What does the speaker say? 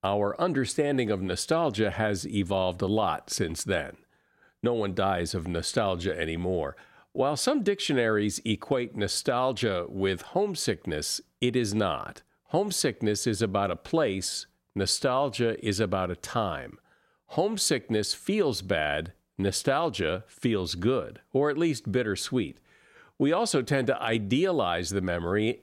Our understanding of nostalgia has evolved a lot since then. No one dies of nostalgia anymore. While some dictionaries equate nostalgia with homesickness, it is not. Homesickness is about a place. Nostalgia is about a time. Homesickness feels bad. Nostalgia feels good, or at least bittersweet. We also tend to idealize the memory